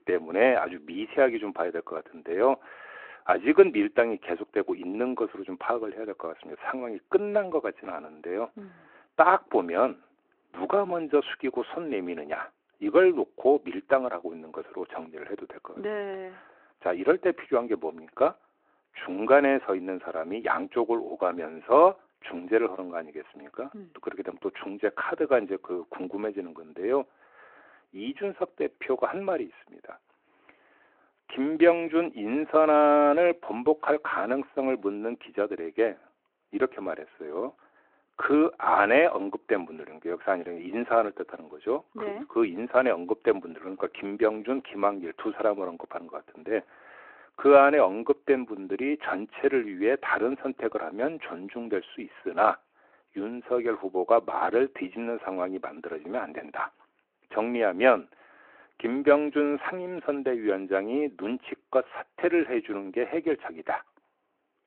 아주 미세하게 좀 봐야 될것 같은데요. 아직은 밀당이 계속되고 있는 것으로 좀 파악을 해야 될것 같습니다. 상황이 끝난 것 같지는 않은데요. 음. 딱 보면. 누가 먼저 숙이고 손 내미느냐 이걸 놓고 밀당을 하고 있는 것으로 정리를 해도 될것 같습니다. 네. 자, 이럴 때 필요한 게 뭡니까? 중간에 서 있는 사람이 양쪽을 오가면서 중재를 하는 거 아니겠습니까? 음. 또 그렇게 되면 또 중재 카드가 이제 그 궁금해지는 건데요. 이준석 대표가 한 말이 있습니다. 김병준 인선안을 번복할 가능성을 묻는 기자들에게 이렇게 말했어요. 그 안에 언급된 분들은, 역사 그러니까 안이라는 인사 안을 뜻하는 거죠. 그, 네. 그 인사 안에 언급된 분들은, 그러니까 김병준, 김학길두 사람을 언급하는 것 같은데, 그 안에 언급된 분들이 전체를 위해 다른 선택을 하면 존중될 수 있으나, 윤석열 후보가 말을 뒤집는 상황이 만들어지면 안 된다. 정리하면, 김병준 상임선대위원장이 눈치껏 사퇴를 해주는 게 해결책이다.